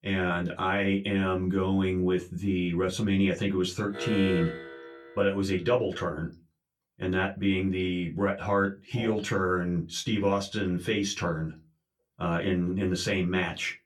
And I am going with the WrestleMania. I think it was thirteen, but it was a double turn, and that being the Bret Hart heel oh. turn, Steve Austin face turn, uh, in in the same match